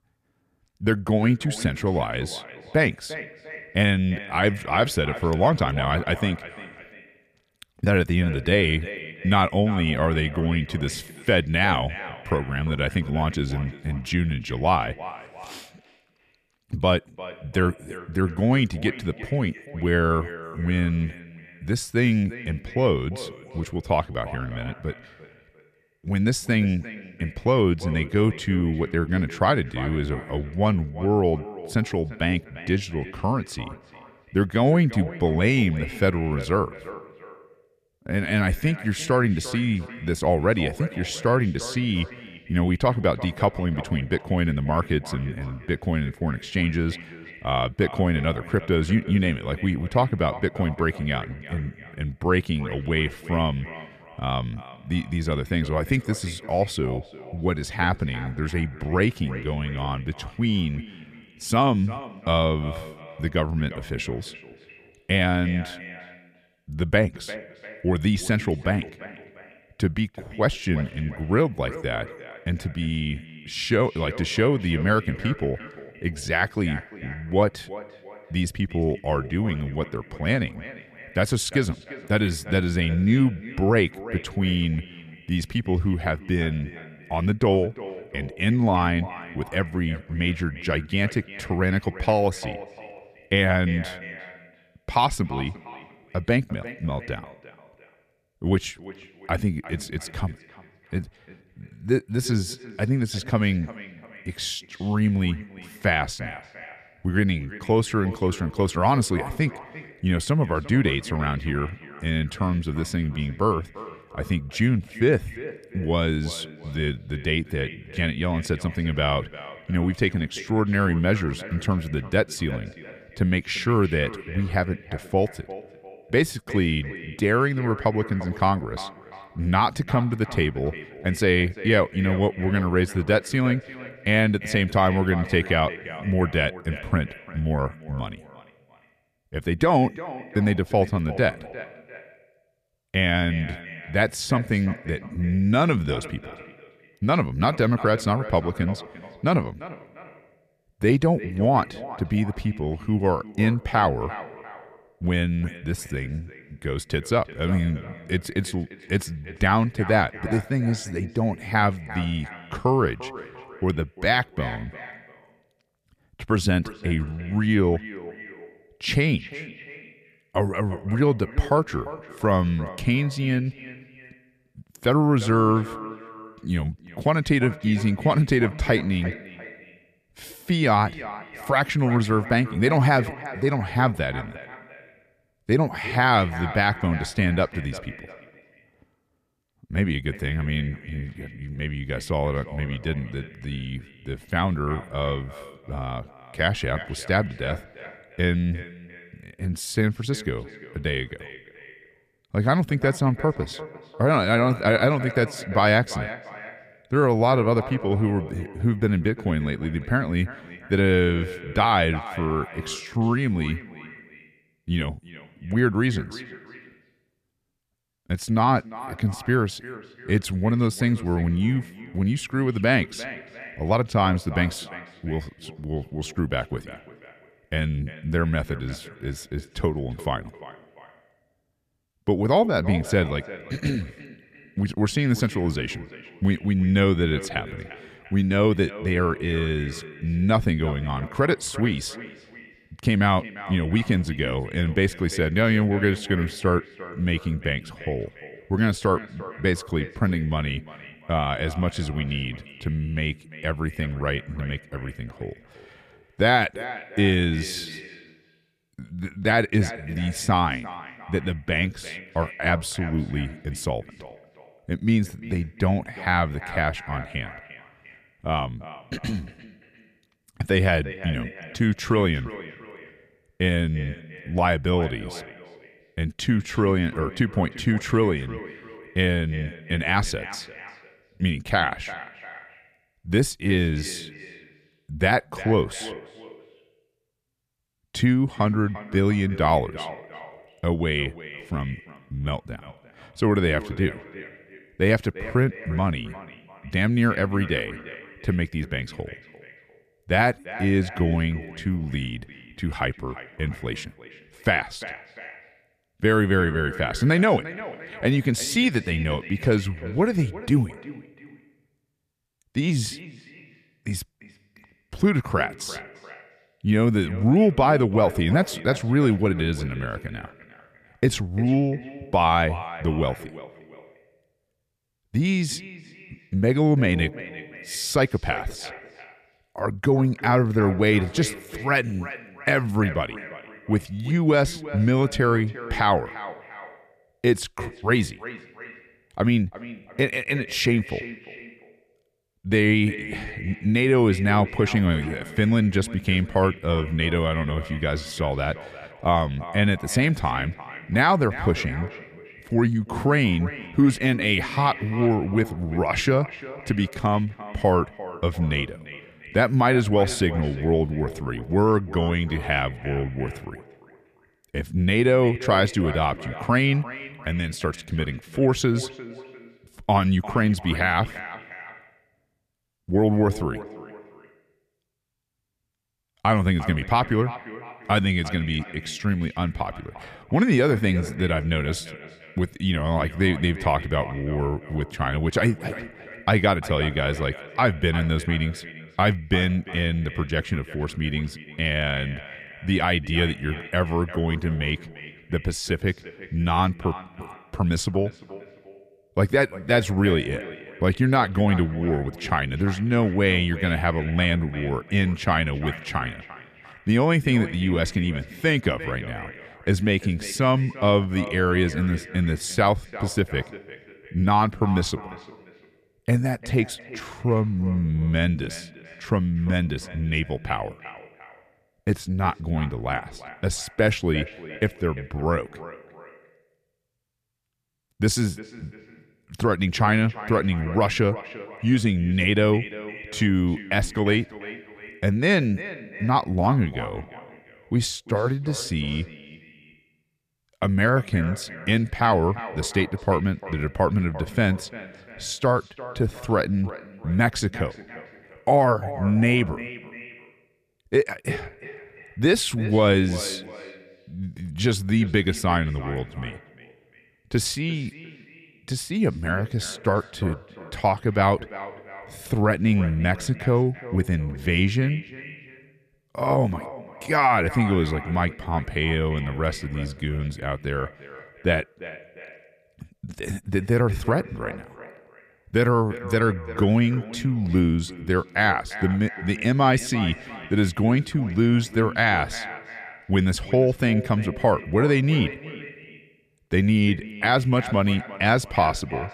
They're going to centralize banks, and I've I've said it for a long time now. I, I think that at the end of the day not only are they going to this fed now program that i think launches in, in june and july but they're, they're going to get to the point where when this thing implodes which we'll talk about here in a minute but when this thing implodes and they go to what they're going to try to do is a, a one world central bank digital currency they're going to blame the federal reserve and, and I think you're starting to see this already. I think you're starting to see, you know, we talk about decoupling between Bitcoin and the markets and, and Bitcoin and foreign exchanges, uh, Bitcoin and other cryptos, you, you name it. Like we, we talk about Bitcoin breaking out and, and, and breaking away from um, the, these other things. Well, I think this is also what is happening. There's a breaking going on between some of the government officials and the banks or the central bank to be questioned and grilled like that and to be show like to show the american people exactly what these people are doing and what they're planning that's a schism that is that is a new break between these people who have been on the dole and in line with every major gigantic tyrannical policy and possibly a bank meltdown which i think it's, it's coming it, th- this is i think this is coming extremely fast now we're getting closer and closer and closer honestly i think you know some of our due dates around here in terms of this thing being birth i think june 5th was the, the date that janet yellen said something about you know we've taken extraordinary measures in terms of the debt ceiling to make sure that we haven't defaulted Basically, daring the Republicans in Congress not to come to the table and say, Yeah, you know what? We're going to raise the debt ceiling. And at the same time, we're going to take out more debt and print more money. If they don't, then they default on the debt. And that's something that none of those people, none of them, not Democrats, not Republicans, none of them, they don't want to be the people who are in power when this thing goes tits up. I mean, it's it's it's down to that. But the thing is they don't have the courage or the backbone to present a real change, a, a real departure from Keynesian Federal Reserve, you know, quantitative easing, quantitative tightening, fiat, fractional reserve banking. They don't have they don't have that in them. They don't have the backbone to stand up to these people. Maybe a good thing. I mean, you, you, maybe you guys saw it. Maybe you didn't. That the the founder of uh, Cash App was stabbed to death in in San Francisco a day ago. Like, I don't think that's on purpose. I don't, I don't. I don't think that's by accident. There are a lot of other people who were who've been in Bitcoin lately. Apparently, that have died for extremely, you know. Weird reasons. It's not a conspiracy. It's one of those things where when you when you screw with the banks, a lot of times the banks will, will will screw back with you, and their method is is is total and final. But with all that being said, like we're seeing the centralization. We we know that it's happening. We know that there is nothing going on. Credit Suisse came out, you know, weekends ago and basically said, No, you know, we're just gonna start making banks whole. We're gonna start basically printing money uh as much as we need to make everything right and to make everything whole. That is th- that is the sign that the banks are absolutely insolvent. It means that they don't have the cash on hand. Um if they had, you know, two trillion in liabilities and two trillion or 2.2 trillion in in assets, meaning cash. this is that close 200 billion dollars away from meltdown. So what do they have to do? They have to print money damn near every day to make these banks whole. That is going to lead to hyper, Inflation fast. Very, very, very fast. And they know it. And you can see that they know it because what are they doing? These these plutocrats, you know, the rule by the wealthy, and that's that's really what it is in America now. It's rule by the wealthy. These megalomaniac psychopaths are going out of their way to just threaten everybody. With U.S. military power, it's crazy. I mean, and, and it's shameful. They NATO is now pushing. Finland just became part of NATO. I don't know if you guys saw that. Um, and at the same time, now they're pushing for Ukraine, who's in a hot war with Russia, to become part of NATO that might as well signal world war iii. we're going to have world war iii. if nato tries to adopt ukraine and then starts committing forces on ukraine's behalf, world war iii. i don't think it's going to be popular. i think it's going to be extremely unpopular. one of the other things that i've noticed with, you know, like they, they've talked about war with china, which I, I, I got to tell you guys, like, i've been in those meetings. I've been in the projection of force meetings, and the idea that you're ever going to make the Pacific non-permissible, like that—that's really it. Like you're not going to war with China. There's no way you're going to have a land war in China with China. The only thing that the U.S. can even think of right now is making some of the areas in this in the South Pacific non-permissible, and that takes tremendous. Tremendous naval power. It's not going to last, especially if they're broke. This is threatening China, threatening Russia, using NATO to escalate. And then, not long ago, we started to see Americans in power, the State Department, the Department of Defense, start to threaten Mexico our neighbor it, I, this was just the biggest sign in the world to me to see to see america start to talk about threatening mexico with invasion oh my god i think it was like mike pompeo and the rest of these goons out there that that, that are threatened right now that are that are going to lose their ass, the the MIC that is going to lose their ass when this whole thing comes apart. What do they need? They need as much money as possible.